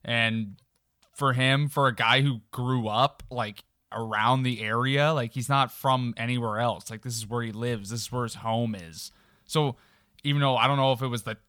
and for him for a guy who grew up like around the area like he's not from anywhere else like this is where he lives this is where his home is so even though i don't know if it was the